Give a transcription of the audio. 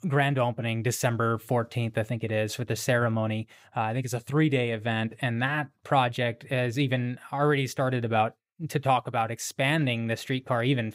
grand opening december 14th i think it is with the ceremony uh, i think it's a three-day event and that project has even already started about to talk about expanding the streetcar even